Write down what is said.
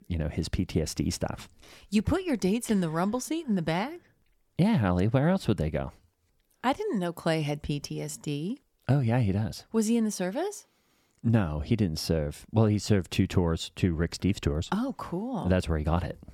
you know his ptsd stuff. you put your dates in the rumble seat in the bag yeah holly where else would they go i didn't know clay had ptsd. Oh, yeah, he does. Was he in the service? No, he didn't serve. Well, he served two tours, two Rick Steves tours. Oh, cool. That's where he got it.